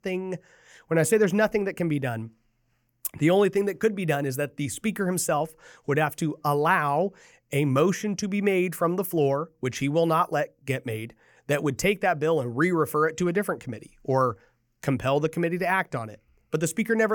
When I say there's nothing that can be done, the only thing that could be done is that the speaker himself would have to allow a motion to be made from the floor, which he will not let get made, that would take that bill and re-refer it to a different committee or compel the committee to act on it. But the speaker